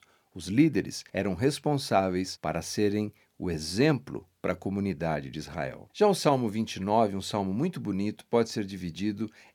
Os líderes eram responsáveis para serem o exemplo para a comunidade de Israel. Já o Salmo 29, um salmo muito bonito, pode ser dividido